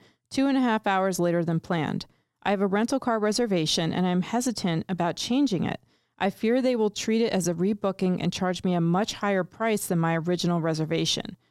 two and a half hours later than planned. I have a rental car reservation, and I'm hesitant about changing it. I fear they will treat it as a rebooking and charge me a much higher price than my original reservation.